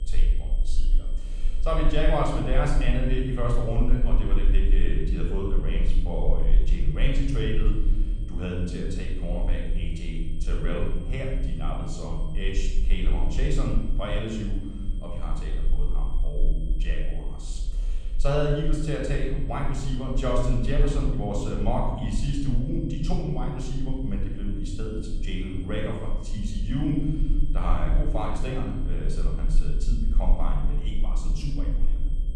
talt om tidligere. Så har vi Jaguars med deres andet pick i første runde, og det var det pick, de havde fået af Rams for Jalen Ramsey traded. Du havde den til at tage cornerback AJ Terrell her. De nappede så Edge, Caleb og Jason fra LSU og vi har talt om både ham og Jaguars. Så havde Eagles til at tage wide receiver Justin Jefferson i vores mock i sidste uge. De to en wide receiver, men det blev i stedet Jalen Rager fra TCU, der har god fart i stængerne, selvom hans tid ved Combine vel ikke var sådan super imponerende.